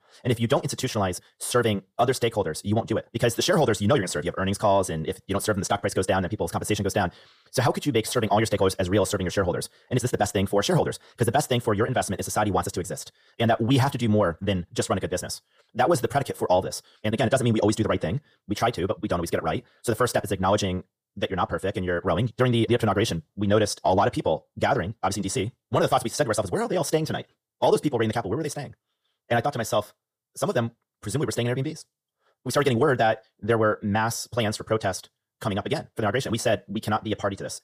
and if you don't institutionalize serving other stakeholders you won't do it because the shareholders you know you're going to serve you have earnings calls and if you don't serve them the stock price goes down and then people's compensation goes down so how could you make serving all your stakeholders as real as serving your shareholders and is this the best thing for shareholders? Because the best thing for your investment is society wants us to exist and that we have to do more than just run a good business. That was the predicate for all of this. And again, it doesn't mean we always do the right thing. We try to, but we don't always get it right. So the first step is acknowledging that you're not perfect and you're growing. During the lead up to inauguration, we noticed a lot of people gathering, obviously in DC. One of the thoughts we said to ourselves is where are they all staying tonight? All those people raiding the Capitol, where were they staying? And I thought to myself, some of them presumably we were staying in Airbnbs. We started getting word that there were mass plans for protest coming up again for the inauguration. We said, we cannot be a party to this.